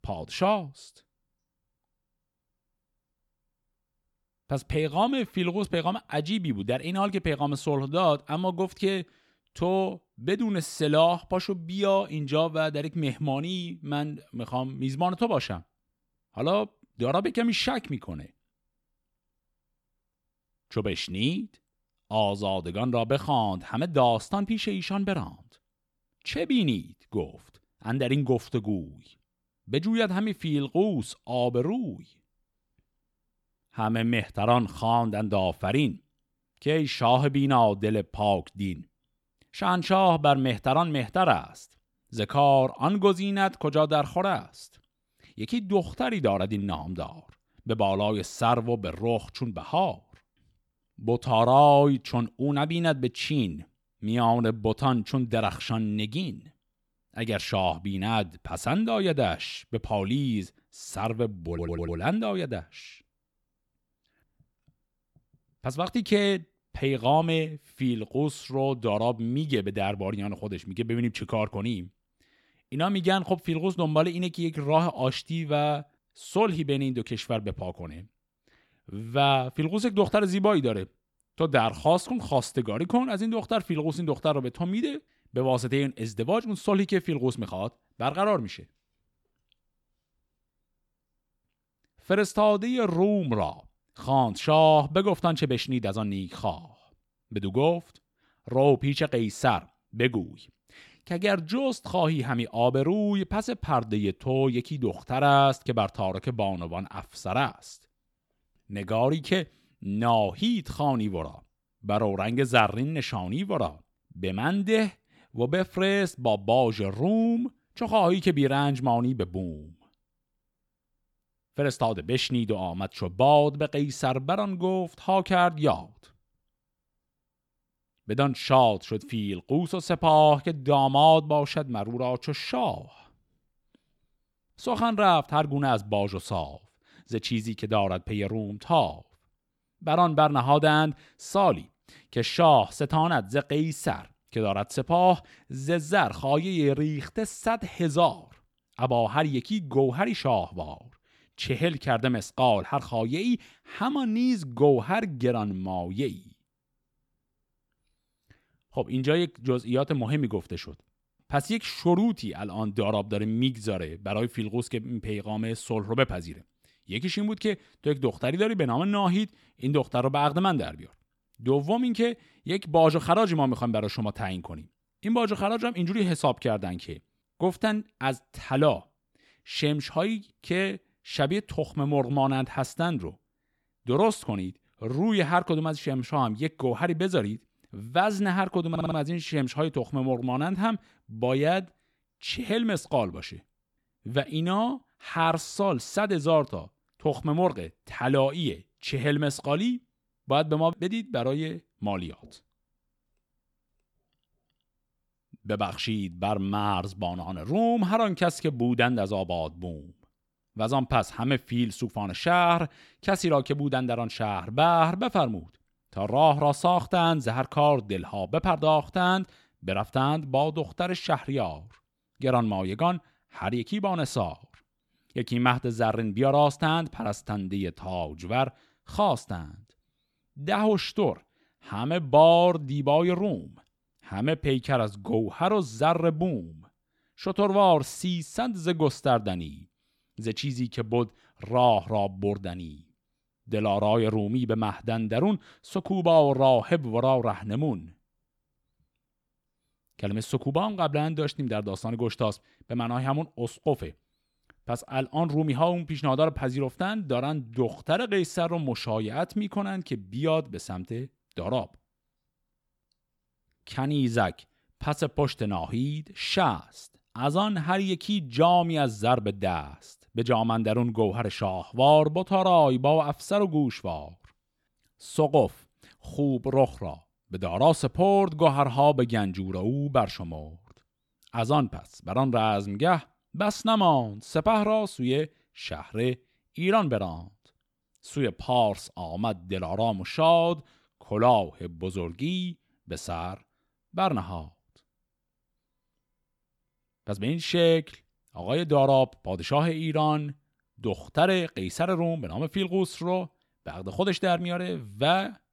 پادشاست پس پیغام فیلقوس پیغام عجیبی بود در این حال که پیغام صلح داد اما گفت که تو بدون سلاح و بیا اینجا و در یک مهمانی من میخوام میزبان تو باشم حالا دارا به کمی شک میکنه چو بشنید آزادگان را بخواند همه داستان پیش ایشان براند چه بینید گفت اندر این گفتگوی به جویت همی فیلقوس آبروی همه مهتران خواندند آفرین که ای شاه بین دل پاک دین شنشاه بر مهتران مهتر است ذکار آن گزیند کجا در خور است یکی دختری دارد این دار به بالای سر و به رخ چون بهار بوتارای چون او نبیند به چین میان بوتان چون درخشان نگین اگر شاه بیند پسند آیدش به پالیز سر و بلند آیدش پس وقتی که پیغام فیلقوس رو داراب میگه به درباریان خودش میگه ببینیم چه کار کنیم اینا میگن خب فیلقوس دنبال اینه که یک راه آشتی و صلحی بین این دو کشور بپا کنه و فیلقوس یک دختر زیبایی داره تو درخواست کن خواستگاری کن از این دختر فیلقوس این دختر رو به تو میده به واسطه این ازدواج اون صلحی که فیلقوس میخواد برقرار میشه فرستاده روم را خاند شاه بگفتن چه بشنید از آن نیک خواه بدو گفت رو پیچ قیصر بگوی که اگر جست خواهی همی آب روی پس پرده ی تو یکی دختر است که بر تارک بانوان افسر است نگاری که ناهید خانی ورا بر رنگ زرین نشانی ورا به و بفرست با باج روم چه خواهی که بیرنج مانی به بوم فرستاده بشنید و آمد چو باد به قیصر بران گفت ها کرد یاد بدان شاد شد فیل قوس و سپاه که داماد باشد مرو را چو شاه سخن رفت هر گونه از باج و صاف زه چیزی که دارد پی روم تاف بر آن برنهادند سالی که شاه ستاند ز قیصر که دارد سپاه ز زر خایه ریخت صد هزار ابا هر یکی گوهری شاهوار چهل کرده مسقال هر خایه همانیز همان نیز گوهر گران مایه ای. خب اینجا یک جزئیات مهمی گفته شد پس یک شروطی الان داراب داره میگذاره برای فیلقوس که این پیغام صلح رو بپذیره یکیش این بود که تو یک دختری داری به نام ناهید این دختر رو به عقد من در بیار دوم اینکه یک باج و خراجی ما میخوایم برای شما تعیین کنیم این باج و خراج هم اینجوری حساب کردن که گفتن از طلا شمشهایی که شبیه تخم مرغ مانند هستند رو درست کنید روی هر کدوم از شمش ها هم یک گوهری بذارید وزن هر کدوم از این شمش های تخم مرغ مانند هم باید چهل مسقال باشه و اینا هر سال صد هزار تا تخم مرغ طلایی چهل مسقالی باید به ما بدید برای مالیات ببخشید بر مرز بانان روم هر آن کس که بودند از آباد بوم و از آن پس همه فیل سوفان شهر کسی را که بودند در آن شهر بهر بفرمود تا راه را ساختند زهر کار دلها بپرداختند برفتند با دختر شهریار گران مایگان هر یکی با نسار یکی مهد زرین بیاراستند، راستند پرستنده تاجور خواستند ده اشتر همه بار دیبای روم همه پیکر از گوهر و زر بوم شتروار سی سند ز گستردنی ز چیزی که بود راه را بردنی دلارای رومی به مهدن درون سکوبا و راهب و را رهنمون کلمه سکوبا هم قبلا داشتیم در داستان گشتاس به معنای همون اسقفه پس الان رومی ها اون پیشنهادها رو پذیرفتن دارن دختر قیصر رو مشایعت میکنن که بیاد به سمت داراب کنیزک پس پشت ناهید شست از آن هر یکی جامی از ضرب دست به درون گوهر شاهوار با تارای با افسر و گوشوار سقف خوب رخ را به دارا سپرد گوهرها به گنجور او برشمرد از آن پس بر آن رزمگه بس نماند سپه را سوی شهر ایران براند سوی پارس آمد دلارام و شاد کلاه بزرگی به سر برنهاد پس به این شکل آقای داراب پادشاه ایران دختر قیصر روم به نام فیلقوس رو به عقد خودش در میاره و